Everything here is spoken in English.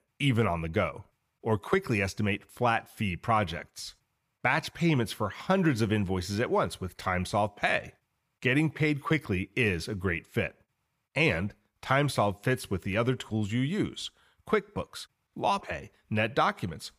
even on the go. Or quickly estimate flat fee projects. Batch payments for hundreds of invoices at once with Timesolve Pay. Getting paid quickly is a great fit. And Timesolve fits with the other tools you use QuickBooks, LawPay, NetDocuments,